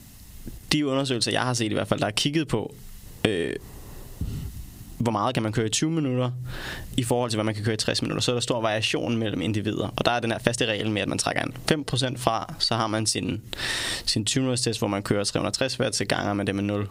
de undersøgelser jeg har set i hvert fald, der har kigget på, øh, hvor meget kan man køre i 20 minutter, i forhold til, hvad man kan køre i 60 minutter, så er der stor variation mellem individer. Og der er den her faste regel med, at man trækker en 5% fra, så har man sin, sin 20 test hvor man kører 360 hver til ganger med det med